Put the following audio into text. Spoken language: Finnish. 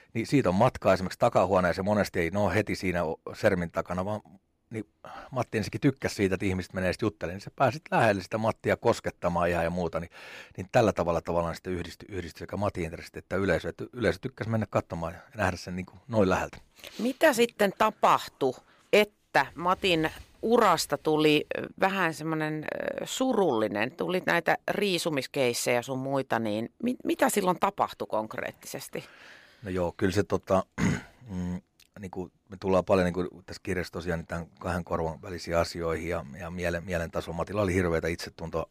Niin siitä on matkaa esimerkiksi takahuone, ja se monesti ei ole heti siinä o- sermin takana, vaan niin Matti ensinnäkin tykkäsi siitä, että ihmiset menee sitten juttelemaan, niin se pääsit lähelle sitä Mattia koskettamaan ihan ja muuta, niin, niin tällä tavalla tavallaan sitten yhdistyi yhdisty, sekä Matti että yleisö, että yleisö tykkäsi mennä katsomaan ja nähdä sen niin kuin noin läheltä. Mitä sitten tapahtui, että Matin urasta tuli vähän semmoinen surullinen, tuli näitä riisumiskeissejä sun muita, niin mit- mitä silloin tapahtui konkreettisesti? No joo, kyllä se tota, niin kuin me tullaan paljon niin kuin tässä kirjassa tosiaan niin tämän kahden korvan välisiä asioihin ja, ja mielen, mielen taso. Matilla oli hirveitä